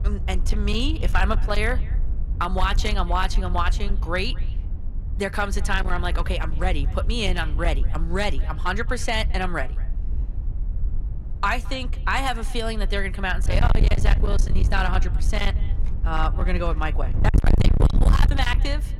And, and to me, if I'm a player, I'm watching. I'm watching. I'm watching. Great. There comes a time where I'm like, okay, I'm ready. Put me in. I'm ready. I'm ready. I'm hundred percent and I'm ready. I think I have a feeling that they're going to come out and say, oh, yeah, Zach Wilson, he's not 100%. Uh, we're going to go with Mike White. That's what I think. We'll we'll have him active,